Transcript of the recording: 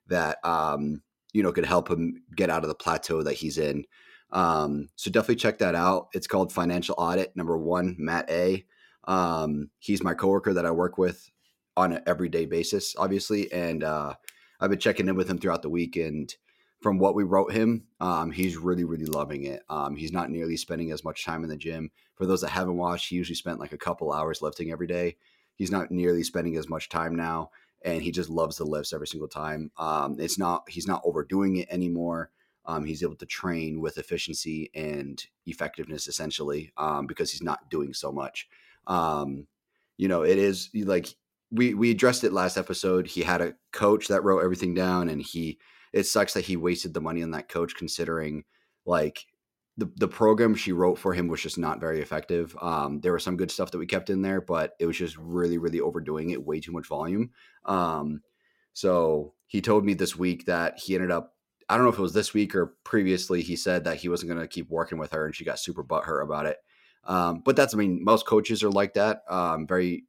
that um you know could help him get out of the plateau that he's in. Um so definitely check that out. It's called Financial Audit Number One, Matt A. Um, he's my coworker that I work with on an everyday basis, obviously. And uh, I've been checking in with him throughout the week and from what we wrote him, um, he's really, really loving it. Um he's not nearly spending as much time in the gym. For those that haven't watched, he usually spent like a couple hours lifting every day. He's not nearly spending as much time now and he just loves the lifts every single time um, it's not he's not overdoing it anymore um, he's able to train with efficiency and effectiveness essentially um, because he's not doing so much um, you know it is like we, we addressed it last episode he had a coach that wrote everything down and he it sucks that he wasted the money on that coach considering like the, the program she wrote for him was just not very effective. Um, there was some good stuff that we kept in there, but it was just really, really overdoing it—way too much volume. Um, so he told me this week that he ended up—I don't know if it was this week or previously—he said that he wasn't going to keep working with her, and she got super butthurt about it. Um, but that's—I mean, most coaches are like that. Um, very